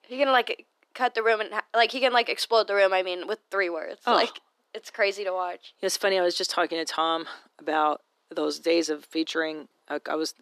He can like cut the room and like he can like explode the room. I mean, with three words, oh. like it's crazy to watch. It's funny. I was just talking to Tom about those days of featuring. Like, I was